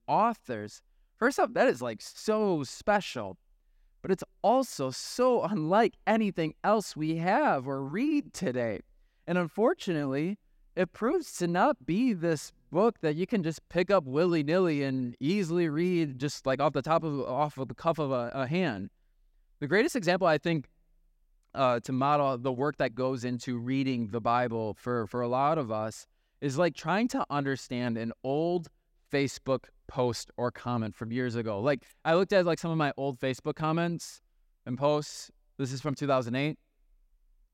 authors first off that is like so special but it's also so unlike anything else we have or read today and unfortunately it proves to not be this book that you can just pick up willy nilly and easily read just like off the top of off of the cuff of a, a hand the greatest example i think uh, to model the work that goes into reading the Bible for, for a lot of us is like trying to understand an old Facebook post or comment from years ago. Like I looked at like some of my old Facebook comments and posts. This is from